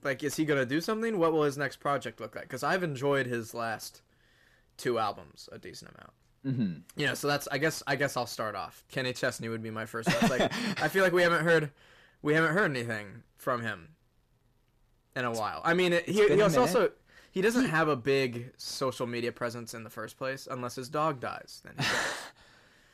like is he gonna do something? What will his next project look like? Because I've enjoyed his last two albums a decent amount. Mm-hmm. You know, so that's I guess I guess I'll start off. Kenny Chesney would be my first. Best. Like I feel like we haven't heard we haven't heard anything from him. In a it's, while, I mean, it, he, he also he doesn't he, have a big social media presence in the first place, unless his dog dies. Then he, does.